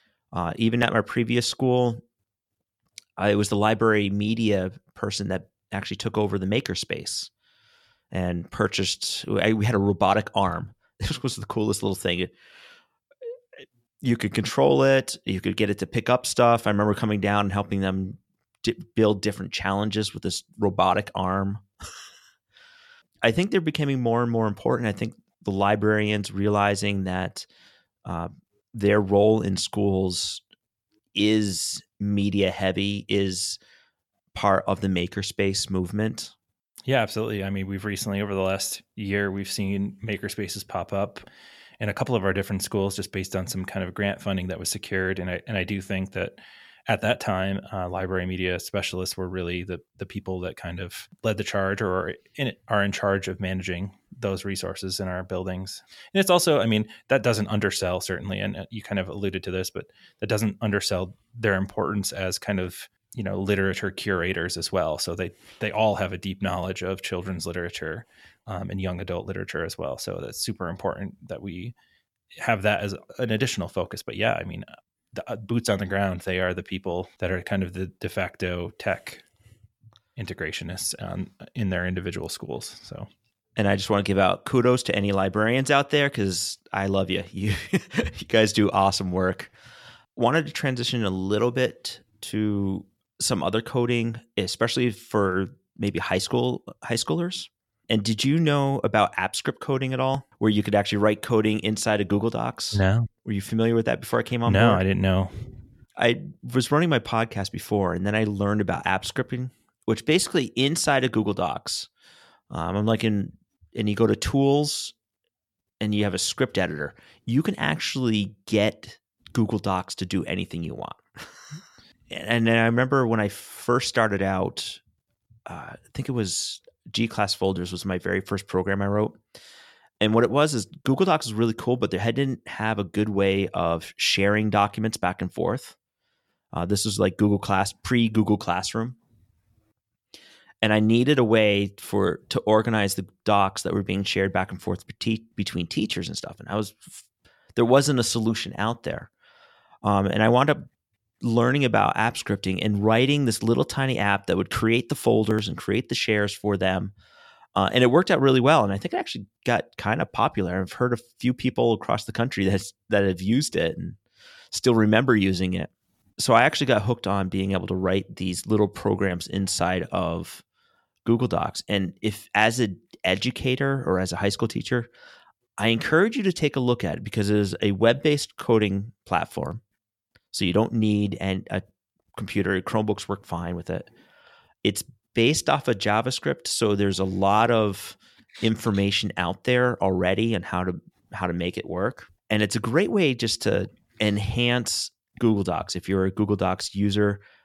uh, even at my previous school I it was the library media person that actually took over the makerspace and purchased I, we had a robotic arm this was the coolest little thing it, you could control it you could get it to pick up stuff I remember coming down and helping them d- build different challenges with this robotic arm. I think they're becoming more and more important. I think the librarians realizing that uh, their role in schools is media heavy is part of the makerspace movement. Yeah, absolutely. I mean, we've recently, over the last year, we've seen makerspaces pop up in a couple of our different schools, just based on some kind of grant funding that was secured. And I and I do think that. At that time, uh, library media specialists were really the the people that kind of led the charge, or are in, are in charge of managing those resources in our buildings. And it's also, I mean, that doesn't undersell certainly, and you kind of alluded to this, but that doesn't undersell their importance as kind of you know literature curators as well. So they they all have a deep knowledge of children's literature um, and young adult literature as well. So that's super important that we have that as an additional focus. But yeah, I mean the uh, boots on the ground they are the people that are kind of the de facto tech integrationists um, in their individual schools so and i just want to give out kudos to any librarians out there because i love you you, you guys do awesome work wanted to transition a little bit to some other coding especially for maybe high school high schoolers and did you know about app script coding at all where you could actually write coding inside of google docs no were you familiar with that before i came on no board? i didn't know i was running my podcast before and then i learned about app scripting which basically inside of google docs um, i'm like in and you go to tools and you have a script editor you can actually get google docs to do anything you want and then i remember when i first started out uh, i think it was g class folders was my very first program i wrote and what it was is Google Docs is really cool, but they didn't have a good way of sharing documents back and forth. Uh, this was like Google Class pre Google Classroom, and I needed a way for to organize the docs that were being shared back and forth between teachers and stuff. And I was there wasn't a solution out there, um, and I wound up learning about app scripting and writing this little tiny app that would create the folders and create the shares for them. Uh, and it worked out really well, and I think it actually got kind of popular. I've heard a few people across the country that has, that have used it and still remember using it. So I actually got hooked on being able to write these little programs inside of Google Docs. And if as an educator or as a high school teacher, I encourage you to take a look at it because it is a web-based coding platform. So you don't need an, a computer. Chromebooks work fine with it. It's based off of javascript so there's a lot of information out there already on how to how to make it work and it's a great way just to enhance google docs if you're a google docs user